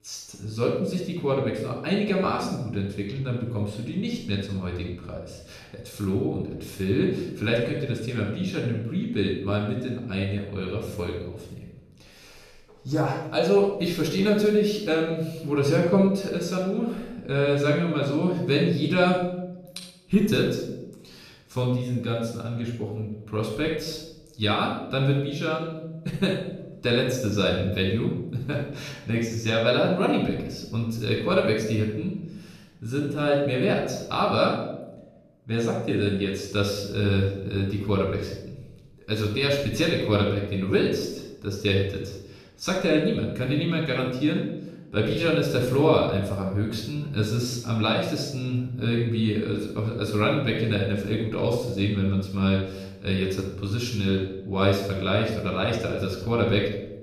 Sollten sich die Quarterbacks nur einigermaßen gut entwickeln, dann bekommst du die nicht mehr zum heutigen Preis. At Flo und at Phil, vielleicht könnt ihr das Thema Bijan im Rebuild mal mit in eine eurer Folgen aufnehmen. Ja, also ich verstehe natürlich, ähm, wo das herkommt, äh Sanu. Äh, sagen wir mal so, wenn jeder hittet von diesen ganzen angesprochenen Prospects, ja, dann wird Bijan der Letzte sein im Value nächstes Jahr, weil er halt ein Running Back ist. Und äh, Quarterbacks, die hitten, sind halt mehr wert. Aber wer sagt dir denn jetzt, dass äh, die Quarterbacks hitten? Also der spezielle Quarterback, den du willst, dass der hittet, das sagt ja halt niemand. Kann dir niemand garantieren? Bei Bijan ist der Floor einfach am höchsten. Es ist am leichtesten, irgendwie als, als Running Back in der NFL gut auszusehen, wenn man es mal äh, jetzt hat, positionell wise vergleicht oder leichter als als Quarterback.